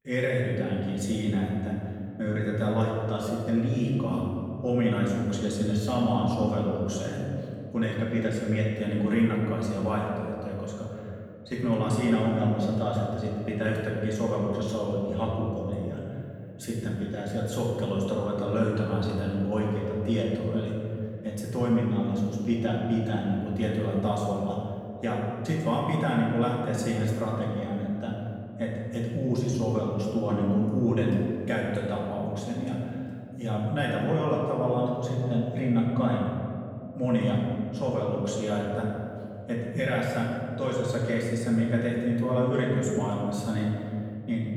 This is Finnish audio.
erehdytäänkin siinä, että me yritetään laittaa sitten liikaa ominaisuuksia sinne samaan sovellukseen, kun ehkä pitäisi jo miettiä niin kuin rinnakkaisia vaihtoehtoja, koska sitten me ollaan siinä ongelmassa taas, että sitten pitää yhtäkkiä sovelluksessa ollakin hakukone ja sitten pitää sieltä sokkeloista ruveta löytämään sitä niin kuin oikeaa tietoa, eli että se toiminnallisuus pitää pitää niin kuin tietyllä tasolla ja sitten vaan pitää niin lähteä siihen strategiaan, että, että, että uusi sovellus tuo niin uuden käyttötapauksen. Ja, ja näitä voi olla tavallaan niin sitten rinnakkain monia sovelluksia, että, että eräässä toisessa keississä, mikä tehtiin tuolla yritysmaailmassa, niin, niin